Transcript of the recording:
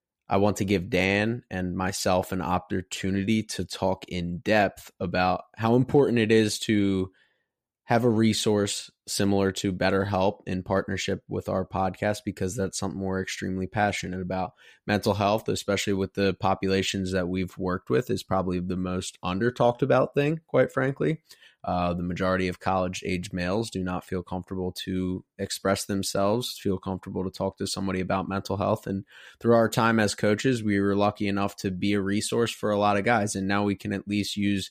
I want to give Dan and myself an opportunity to talk in depth about how important it is to have a resource similar to better help in partnership with our podcast because that's something we're extremely passionate about mental health especially with the populations that we've worked with is probably the most under talked about thing quite frankly uh, the majority of college age males do not feel comfortable to express themselves feel comfortable to talk to somebody about mental health and through our time as coaches we were lucky enough to be a resource for a lot of guys and now we can at least use